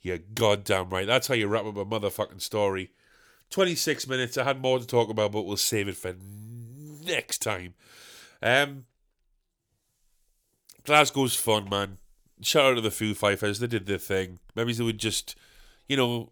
Yeah, are goddamn right. That's how you wrap up a motherfucking story. 26 minutes. I had more to talk about, but we'll save it for next time. Um, Glasgow's fun, man. Shout out to the Foo Fifers. They did their thing. Maybe they would just... You know,